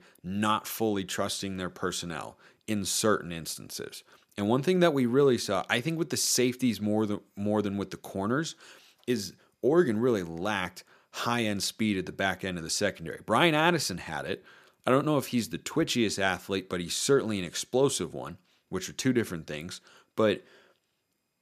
not fully trusting their personnel in certain instances. And one thing that we really saw, I think with the safeties more than, more than with the corners is Oregon really lacked high end speed at the back end of the secondary. Brian Addison had it. I don't know if he's the twitchiest athlete, but he's certainly an explosive one, which are two different things, but